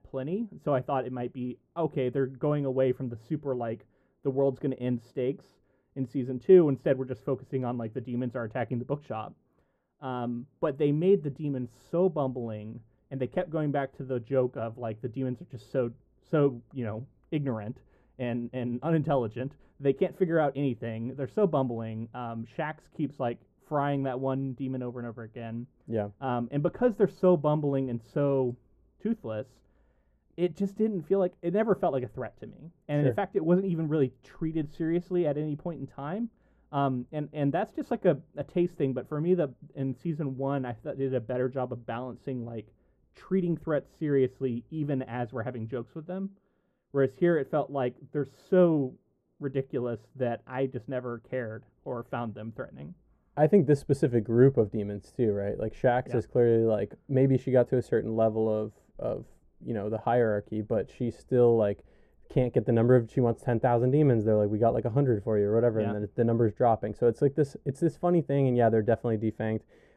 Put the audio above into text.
plenty. So I thought it might be okay, they're going away from the super, like, the world's gonna end stakes in season 2. Instead, we're just focusing on, like, the demons are attacking the bookshop. Um, but they made the demons so bumbling, and they kept going back to the joke of like the demons are just so so you know ignorant and and unintelligent. They can't figure out anything. They're so bumbling. Um, Shax keeps like frying that one demon over and over again. Yeah. Um, and because they're so bumbling and so toothless, it just didn't feel like it. Never felt like a threat to me. And sure. in fact, it wasn't even really treated seriously at any point in time. Um, and, and that's just like a, a taste thing but for me the in season one i thought they did a better job of balancing like treating threats seriously even as we're having jokes with them whereas here it felt like they're so ridiculous that i just never cared or found them threatening i think this specific group of demons too right like shax yeah. is clearly like maybe she got to a certain level of of you know the hierarchy but she's still like can't get the number of she wants ten thousand demons. They're like we got like hundred for you or whatever, yeah. and then it, the number's dropping. So it's like this. It's this funny thing. And yeah, they're definitely defanged.